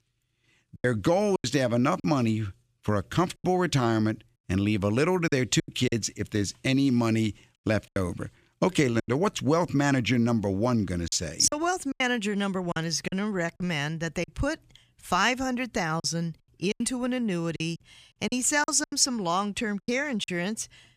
Their goal is to have enough money for a comfortable retirement and leave a little to their two kids if there's any money left over okay linda what's wealth manager number one going to say so wealth manager number one is going to recommend that they put five hundred thousand into an annuity and he sells them some long term care insurance